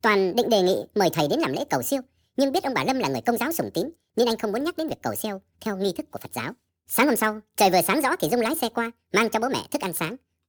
Toàn định đề nghị mời thầy đến làm lễ cầu siêu. Nhưng biết ông bà Lâm là người công giáo sùng tín, nên anh không muốn nhắc đến việc cầu siêu theo nghi thức của Phật giáo. Sáng hôm sau, trời vừa sáng rõ thì Dung lái xe qua, mang cho bố mẹ thức ăn sáng.